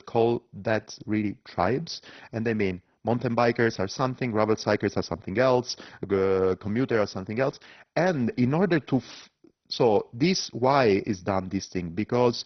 call that really tribes, and they mean mountain bikers are something gravel cyclists are something else a commuter or something else and in order to f- so this why is done this thing because